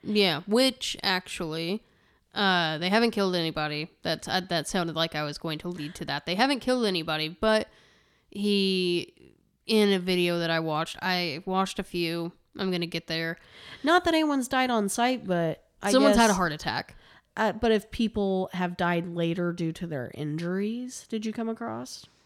yeah which actually uh they haven't killed anybody that's uh, that sounded like i was going to lead to that they haven't killed anybody but he in a video that i watched i watched a few i'm gonna get there not that anyone's died on site but I someone's guess, had a heart attack uh, but if people have died later due to their injuries did you come across